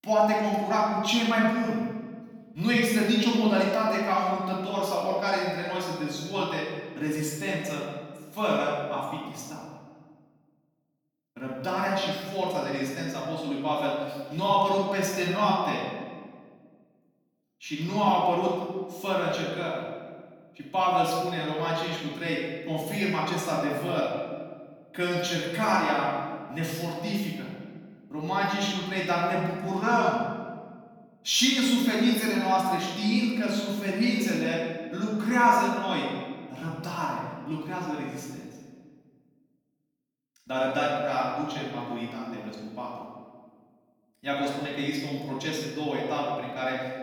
poate concura cu cei mai buni. Nu există nicio modalitate ca un luptător sau oricare dintre noi să dezvolte rezistență fără a fi testat. Răbdarea și forța de rezistență a apostolului Pavel nu au apărut peste noapte și nu au apărut fără încercări. Și Pavel spune în Roman 5:3, confirmă acest adevăr că încercarea ne fortifică. Roman 5:3, dar ne bucurăm și în suferințele noastre, știind că suferințele lucrează în noi răbdare, lucrează rezistență dar răbdarea aduce maturitate, vreți 4. patru. Iacov spune că există un proces în două etape prin care